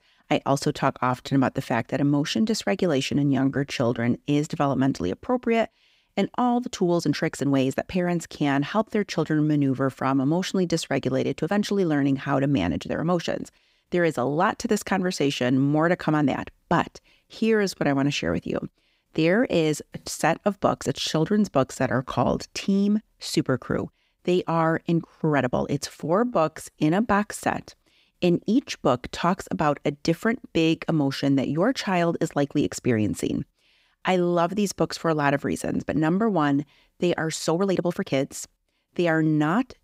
I also talk often about the fact that emotion dysregulation in younger children is developmentally appropriate and all the tools and tricks and ways that parents can help their children maneuver from emotionally dysregulated to eventually learning how to manage their emotions. There is a lot to this conversation, more to come on that, but here is what I want to share with you. There is a set of books, it's children's books that are called Team Super Crew. They are incredible. It's four books in a box set, and each book talks about a different big emotion that your child is likely experiencing. I love these books for a lot of reasons, but number one, they are so relatable for kids. They are not